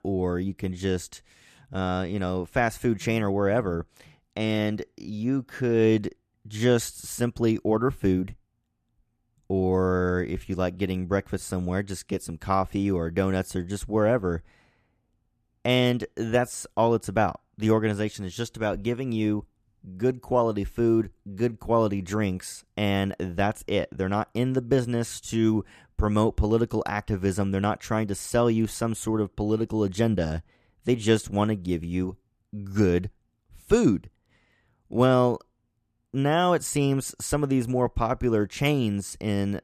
or you can just uh, you know fast food chain or wherever and you could just simply order food. Or if you like getting breakfast somewhere, just get some coffee or donuts or just wherever. And that's all it's about. The organization is just about giving you good quality food, good quality drinks, and that's it. They're not in the business to promote political activism, they're not trying to sell you some sort of political agenda. They just want to give you good food. Well, now it seems some of these more popular chains in